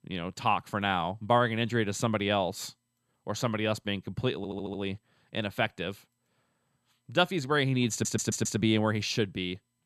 You know, talk for now, barring an injury to somebody else or somebody else being completely ineffective. Duffy's where he needs to be and where he should be,